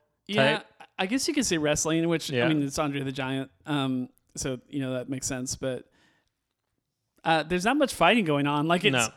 Yeah, type. I guess you could say wrestling. Which yeah. I mean, it's Andre the Giant, um, so you know that makes sense. But uh, there's not much fighting going on. Like it's no.